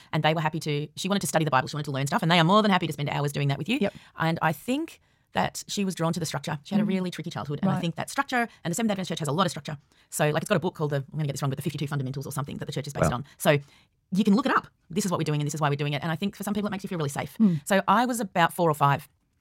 and they were happy to she wanted to study the bible she wanted to learn stuff and they are more than happy to spend hours doing that with you yep and i think that she was drawn to the structure she had mm-hmm. a really tricky childhood and right. i think that structure and the seventh adventist church has a lot of structure so, like, it's got a book called The, I'm going to get this wrong, but The 52 Fundamentals or something that the church is based wow. on. So, you can look it up. This is what we're doing and this is why we're doing it. And I think for some people, it makes you feel really safe. Mm. So, I was about four or five